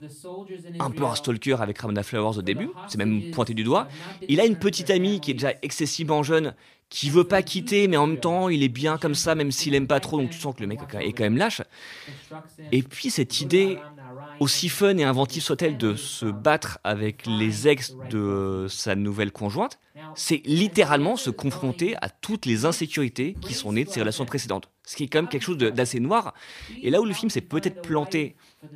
un peu un stalker avec Ramona Flowers au début. C'est même pointé du doigt. Il a une petite amie qui est déjà excessivement jeune, qui veut pas quitter, mais en même temps, il est bien comme ça, même s'il aime pas trop. Donc, tu sens que le mec est quand même lâche. Et puis cette idée aussi fun et inventive soit-elle de se battre avec les ex de sa nouvelle conjointe, c'est littéralement se confronter à toutes les insécurités qui sont nées de ses relations précédentes ce qui est quand même quelque chose d'assez noir et là où le film s'est peut-être planté